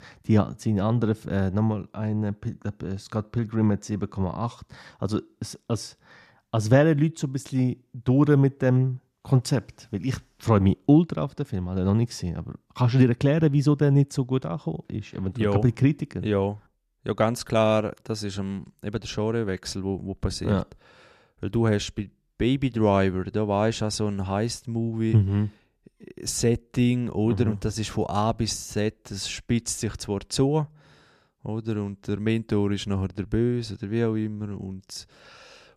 die anderen äh, nochmal einen, Pil- äh, Scott Pilgrim hat 7,8. Also, es, als, als wären Leute so ein bisschen durch mit dem Konzept. Weil ich freue mich ultra auf den Film, ich habe den noch nicht gesehen. Aber kannst du dir erklären, wieso der nicht so gut angekommen ist? Ein ja, ganz klar, das ist eben der Genrewechsel, wo der passiert. Ja. Weil du hast bei Baby Driver, da war ich ja so ein heist Movie-Setting, mhm. oder? Mhm. Und das ist von A bis Z, das spitzt sich zwar zu, oder? Und der Mentor ist nachher der Böse oder wie auch immer. Und,